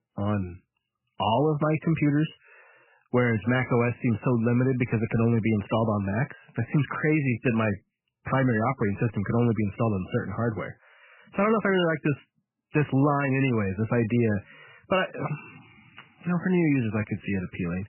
on all of my computers whereas mac os seems so limited because it can only be installed on macs that seems crazy that my primary operating system could only be installed on certain hardware so i don't know if i really like this, this line anyways this idea but I, you know for new users i could see it appealing